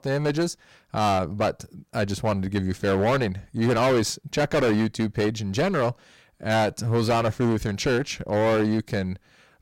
the images. Uh, but I just wanted to give you fair warning. You can always check out our YouTube page in general at Hosanna Free Lutheran Church, or you can